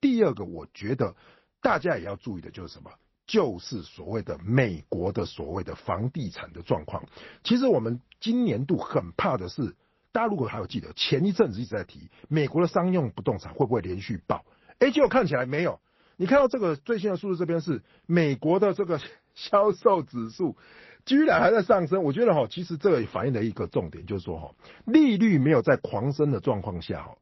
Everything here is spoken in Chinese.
第二个我觉得大家也要注意的就是什么？就是所谓的美国的所谓的房地产的状况。其实我们今年度很怕的是，大家如果还要记得前一阵子一直在提美国的商用不动产会不会连续爆？哎，结果看起来没有。你看到这个最新的数字这边是美国的这个销售指数居然还在上升。我觉得、喔、其实这个反映的一个重点就是说、喔、利率没有在狂升的状况下哈